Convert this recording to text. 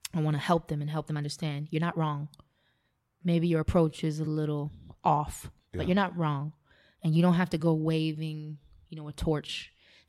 i want to help them and help them understand you're not wrong maybe your approach is a little off yeah. but you're not wrong and you don't have to go waving you know a torch